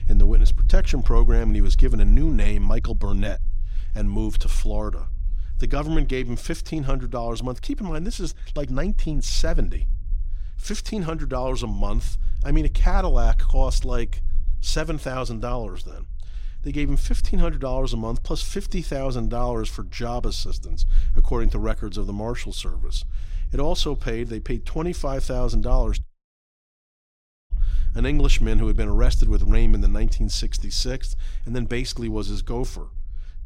in the witness protection program and he was given a new name michael burnett and moved to florida the government gave him $1500 a month keep in mind this is like 1970 $1500 a month i mean a cadillac cost like $7000 then they gave him $1,500 a month plus $50,000 for job assistance, according to records of the Marshall Service. It also paid, they paid $25,000 to an Englishman who had been arrested with Raymond in the 1966 and then basically was his gopher.